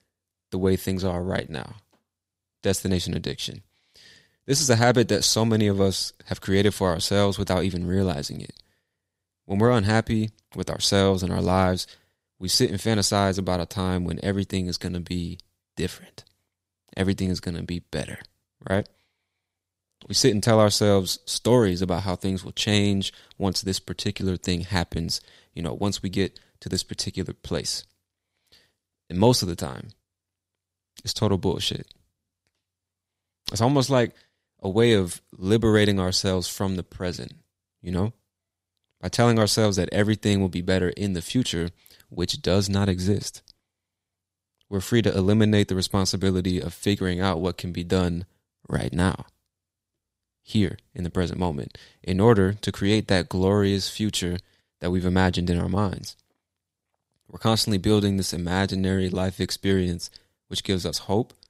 the way things are right now. Destination addiction. This is a habit that so many of us have created for ourselves without even realizing it. When we're unhappy with ourselves and our lives, we sit and fantasize about a time when everything is going to be different. Everything is going to be better, right? We sit and tell ourselves stories about how things will change once this particular thing happens, you know, once we get to this particular place. And most of the time, it's total bullshit. It's almost like a way of liberating ourselves from the present, you know, by telling ourselves that everything will be better in the future, which does not exist. We're free to eliminate the responsibility of figuring out what can be done right now, here in the present moment, in order to create that glorious future that we've imagined in our minds. We're constantly building this imaginary life experience. Which gives us hope